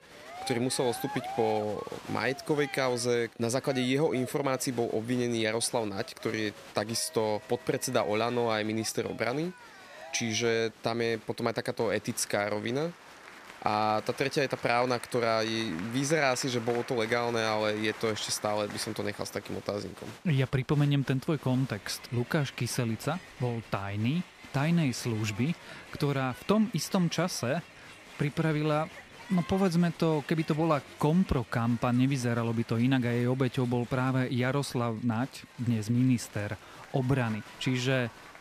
ktorý musel odstúpiť po majetkovej kauze. Na základe jeho informácií bol obvinený Jaroslav Nať, ktorý je takisto podpredseda Olano a aj minister obrany. Čiže tam je potom aj takáto etická rovina. A tá tretia je tá právna, ktorá je, vyzerá si, že bolo to legálne, ale je to ešte stále, by som to nechal s takým otáznikom. Ja pripomeniem ten tvoj kontext. Lukáš Kyselica bol tajný, Tajnej služby, ktorá v tom istom čase pripravila. No povedzme to, keby to bola kompro kampa, nevyzeralo by to inak a jej obeťou bol práve Jaroslav Naď, dnes minister obrany. Čiže.